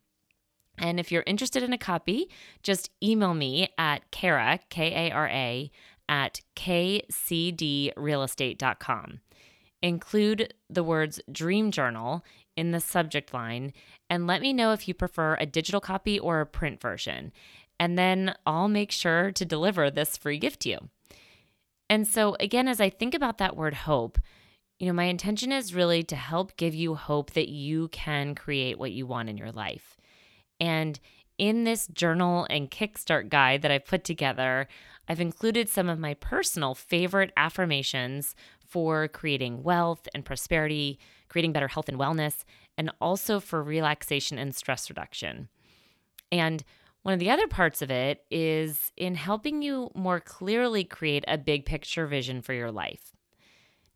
And if you're interested in a copy, just email me at Kara, K A R A. At kcdrealestate.com. Include the words dream journal in the subject line and let me know if you prefer a digital copy or a print version. And then I'll make sure to deliver this free gift to you. And so, again, as I think about that word hope, you know, my intention is really to help give you hope that you can create what you want in your life. And in this journal and kickstart guide that I've put together, I've included some of my personal favorite affirmations for creating wealth and prosperity, creating better health and wellness, and also for relaxation and stress reduction. And one of the other parts of it is in helping you more clearly create a big picture vision for your life.